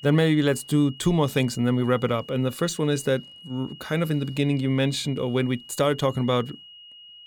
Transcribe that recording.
Then maybe let's do two more things and then we wrap it up. And the first one is that r- kind of in the beginning you mentioned or when we started talking about